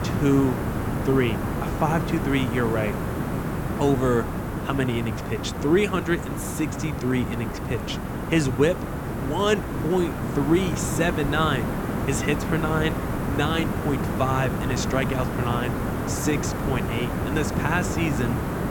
2 3. A five two three 2 3 ERA over how many innings pitched? 363 innings pitched. His whip, 1.379. His hits per nine. 9.5 and his strikeouts per nine, 6.8. And this past season,